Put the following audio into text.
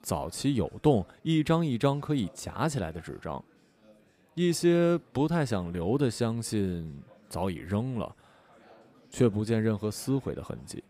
早期有洞、一张一张可以夹起来的纸张。一些不太想留的相信早已扔了。却不见任何撕毁的痕迹